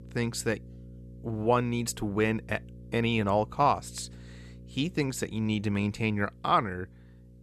thinks that one needs to win at any and all costs. He thinks that you need to maintain your honor